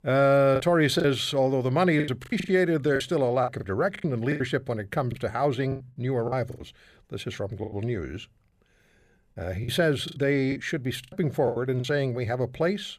Tory says, although the money is appreciated, there's still a lack of direction and leadership when it comes to housing new arrivals. This is from Global News. Uh, he says they should be stepping forward and saying we have a place